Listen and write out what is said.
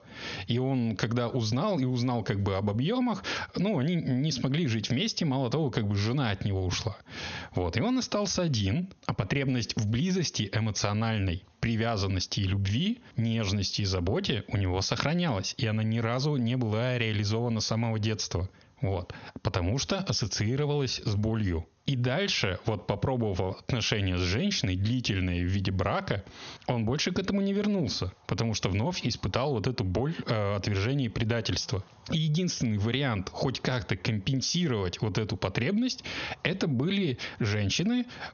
И он, когда узнал, и узнал как бы об объемах, ну, они не смогли жить вместе, мало того, как бы жена от него ушла. Вот. И он остался один, а потребность в близости эмоциональной привязанности и любви, нежности и заботе у него сохранялась. И она ни разу не была реализована с самого детства. Вот. Потому что ассоциировалась с болью. И дальше, вот попробовав отношения с женщиной, длительные в виде брака, он больше к этому не вернулся. Потому что вновь испытал вот эту боль э, отвержения и предательства. И единственный вариант хоть как-то компенсировать вот эту потребность, это были женщины,